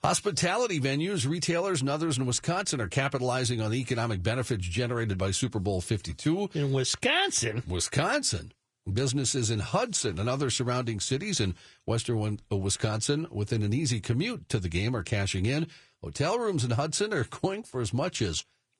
Hospitality venues, retailers, and others in Wisconsin are capitalizing on the economic benefits generated by Super Bowl 52. In Wisconsin? Wisconsin. Businesses in Hudson and other surrounding cities in western Wisconsin, within an easy commute to the game, are cashing in. Hotel rooms in Hudson are going for as much as